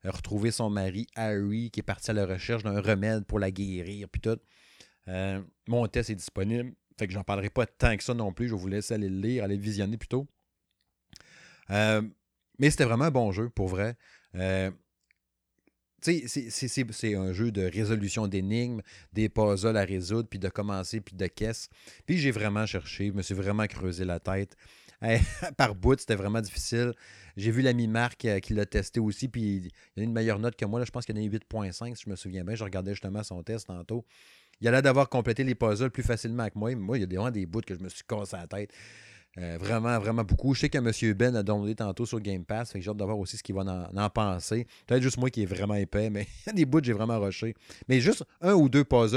à retrouver son mari Harry qui est parti à la recherche d'un remède pour la guérir, puis tout. Euh, mon test est disponible. Fait que j'en parlerai pas tant que ça non plus. Je vous laisse aller le lire, aller le visionner plutôt. Euh, mais c'était vraiment un bon jeu pour vrai. Euh, c'est, c'est, c'est un jeu de résolution d'énigmes, des puzzles à résoudre, puis de commencer, puis de caisse. Puis j'ai vraiment cherché, je me suis vraiment creusé la tête. Hey, par bout, c'était vraiment difficile. J'ai vu l'ami Marc qui l'a testé aussi, puis il y a une meilleure note que moi. Là. Je pense qu'il y en a eu 8.5, si je me souviens bien. Je regardais justement son test tantôt. Il y a l'air d'avoir complété les puzzles plus facilement que moi, Mais moi, il y a vraiment des bouts que je me suis cassé la tête. Euh, vraiment, vraiment beaucoup. Je sais que M. Ben a demandé tantôt sur Game Pass, fait que j'ai hâte d'avoir aussi ce qu'il va en penser. Peut-être juste moi qui est vraiment épais, mais des bouts, j'ai vraiment rushé. Mais juste un ou deux